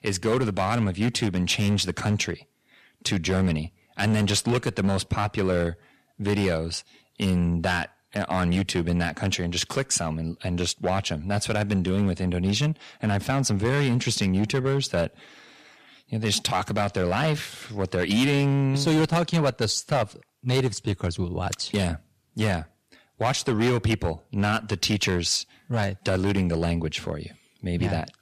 is go to the bottom of YouTube and change the country to Germany and then just look at the most popular videos in that, on YouTube in that country and just click some and, and just watch them. That's what I've been doing with Indonesian. And I found some very interesting YouTubers that you know, they just talk about their life, what they're eating. So, you're talking about the stuff native speakers will watch. Yeah yeah watch the real people not the teachers right diluting the language for you maybe yeah. that